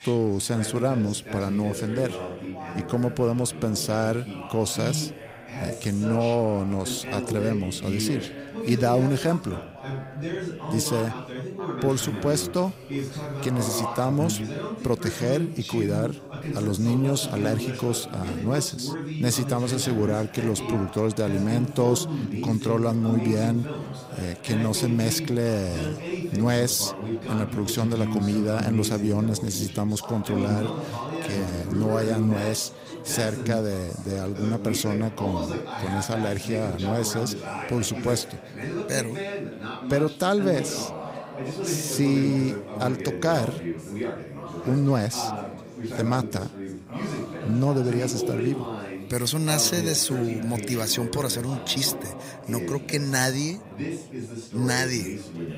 para no ofender y cómo podemos pensar cosas eh, que no nos atrevemos a decir. Y da un ejemplo. Dice, por supuesto que necesitamos proteger y cuidar a los niños alérgicos a nueces. Necesitamos asegurar que los productores de alimentos controlan muy bien eh, que no se mezcle nuez en la producción de la comida, en los aviones. Necesitamos controlar que no haya nuez. Cerca de, de alguna persona con, con esa alergia a nueces, por supuesto. Pero. Pero tal vez si al tocar un nuez te mata, no deberías estar vivo. Pero eso nace de su motivación por hacer un chiste. No creo que nadie. nadie